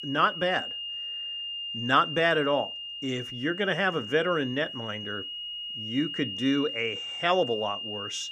not bad, not bad at all. If you're going to have a veteran netminder, you could do a hell of a lot worse